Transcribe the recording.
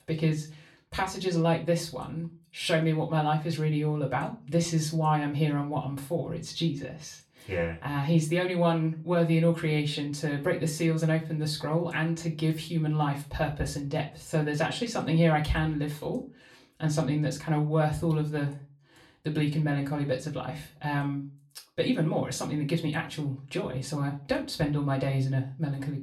because passages like this one. Show me what my life is really all about. this is why i 'm here and what i 'm for it 's jesus yeah uh, he 's the only one worthy in all creation to break the seals and open the scroll and to give human life purpose and depth so there 's actually something here I can live for and something that 's kind of worth all of the, the bleak and melancholy bits of life um, but even more it 's something that gives me actual joy, so i don 't spend all my days in a melancholy